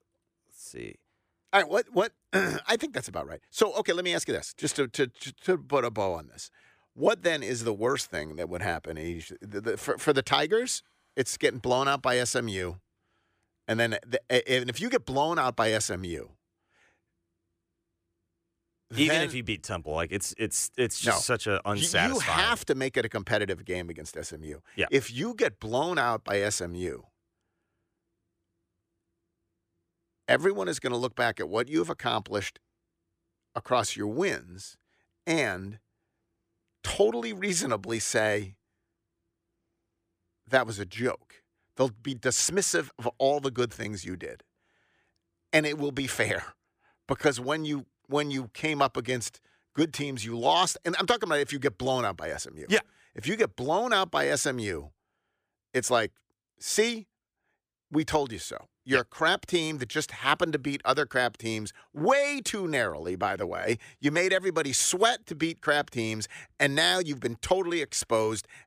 Let's see, all right. What? What? I think that's about right. So, okay. Let me ask you this, just to, to to to put a bow on this. What then is the worst thing that would happen? For, for the Tigers, it's getting blown out by SMU, and then and if you get blown out by SMU, even then, if you beat Temple, like it's it's it's just no, such an unsatisfying. You have to make it a competitive game against SMU. Yeah. If you get blown out by SMU. Everyone is going to look back at what you've accomplished across your wins and totally reasonably say that was a joke. They'll be dismissive of all the good things you did. And it will be fair. Because when you when you came up against good teams, you lost. And I'm talking about if you get blown out by SMU. Yeah. If you get blown out by SMU, it's like, see, we told you so. You're a crap team that just happened to beat other crap teams way too narrowly, by the way. You made everybody sweat to beat crap teams, and now you've been totally exposed